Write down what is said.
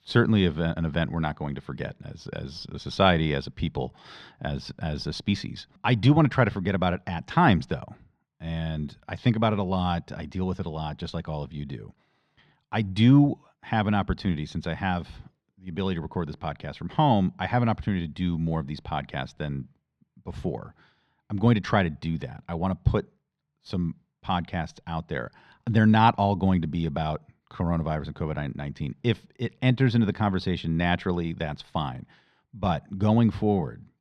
certainly an event we're not going to forget as as a society, as a people, as as a species. I do want to try to forget about it at times though. And I think about it a lot, I deal with it a lot just like all of you do. I do have an opportunity since I have the ability to record this podcast from home, I have an opportunity to do more of these podcasts than before, I'm going to try to do that. I want to put some podcasts out there. They're not all going to be about coronavirus and COVID 19. If it enters into the conversation naturally, that's fine. But going forward,